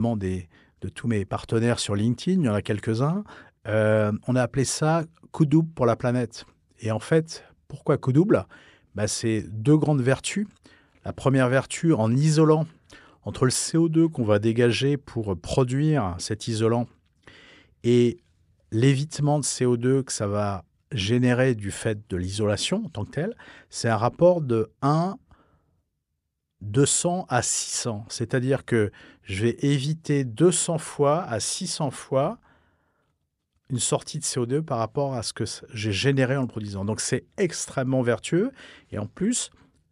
des, de tous mes partenaires sur LinkedIn, il y en a quelques-uns. Euh, on a appelé ça coup double pour la planète. Et en fait, pourquoi coup double ben C'est deux grandes vertus. La première vertu en isolant. Entre le CO2 qu'on va dégager pour produire cet isolant et l'évitement de CO2 que ça va générer du fait de l'isolation en tant que tel, c'est un rapport de 1, 200 à 600. C'est-à-dire que je vais éviter 200 fois à 600 fois une sortie de CO2 par rapport à ce que j'ai généré en le produisant. Donc c'est extrêmement vertueux. Et en plus,